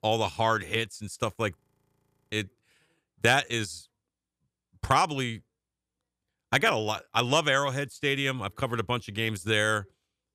all the hard hits and stuff like it that is probably i got a lot i love arrowhead stadium i've covered a bunch of games there